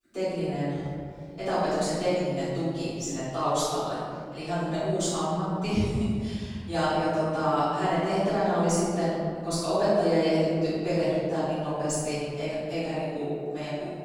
tekninen etäopetuksen tekninen tuki sinne taustalle. Eli ihan tämmöinen uusi ammatti. Ja, ja tota, hänen tehtävänä oli sitten, koska opettaja ei ehditty perehdyttää niin nopeasti, eikä, eikä niin kuin meidän